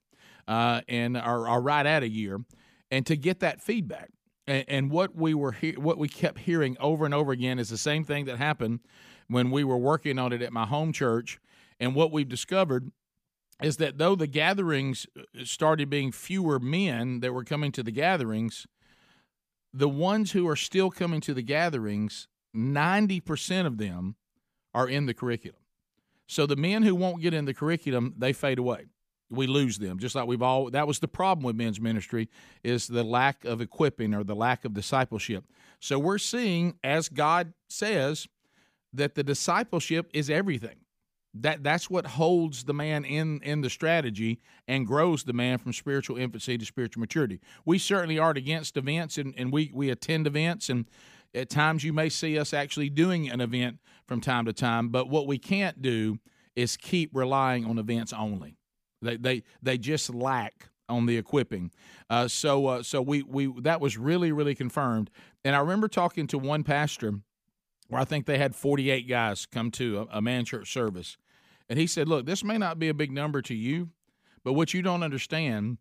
uh, and are, are right at a year, and to get that feedback. And, and what we were he- what we kept hearing over and over again is the same thing that happened when we were working on it at my home church. And what we've discovered is that though the gatherings started being fewer men that were coming to the gatherings the ones who are still coming to the gatherings 90% of them are in the curriculum so the men who won't get in the curriculum they fade away we lose them just like we've all that was the problem with men's ministry is the lack of equipping or the lack of discipleship so we're seeing as god says that the discipleship is everything that, that's what holds the man in, in the strategy and grows the man from spiritual infancy to spiritual maturity. We certainly aren't against events and, and we, we attend events. And at times you may see us actually doing an event from time to time. But what we can't do is keep relying on events only, they, they, they just lack on the equipping. Uh, so uh, so we, we, that was really, really confirmed. And I remember talking to one pastor where I think they had 48 guys come to a, a man church service. And he said, "Look, this may not be a big number to you, but what you don't understand